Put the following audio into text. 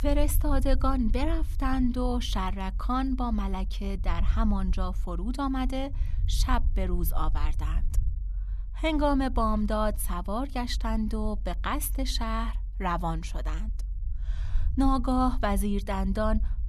فرستادگان برفتند و شرکان با ملکه در همانجا فرود آمده شب به روز آوردند. هنگام بامداد سوار گشتند و به قصد شهر روان شدند. ناگاه وزیر دندان